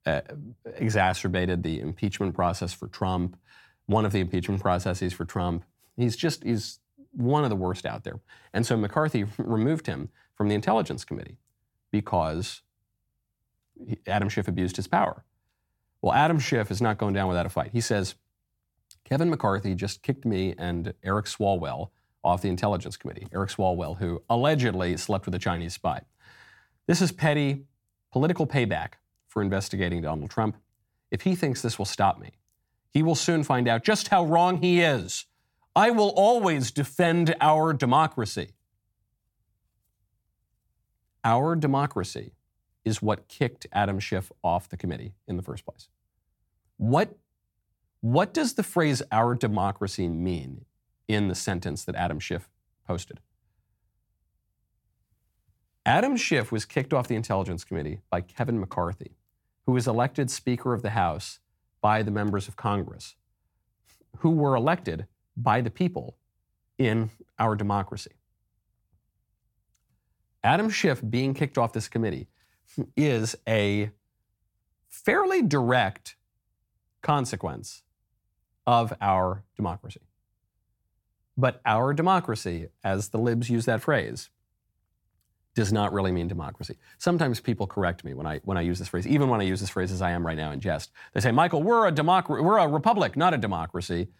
uh, exacerbated the impeachment process for Trump, one of the impeachment processes for Trump. He's just, he's one of the worst out there. And so McCarthy removed him from the Intelligence Committee because. Adam Schiff abused his power. Well, Adam Schiff is not going down without a fight. He says, Kevin McCarthy just kicked me and Eric Swalwell off the Intelligence Committee. Eric Swalwell, who allegedly slept with a Chinese spy. This is petty political payback for investigating Donald Trump. If he thinks this will stop me, he will soon find out just how wrong he is. I will always defend our democracy. Our democracy. Is what kicked Adam Schiff off the committee in the first place. What, what does the phrase our democracy mean in the sentence that Adam Schiff posted? Adam Schiff was kicked off the Intelligence Committee by Kevin McCarthy, who was elected Speaker of the House by the members of Congress, who were elected by the people in our democracy. Adam Schiff being kicked off this committee is a fairly direct consequence of our democracy. But our democracy, as the libs use that phrase, does not really mean democracy. Sometimes people correct me when I when I use this phrase, even when I use this phrase as I am right now in jest. They say Michael, we're a democracy, we're a republic, not a democracy,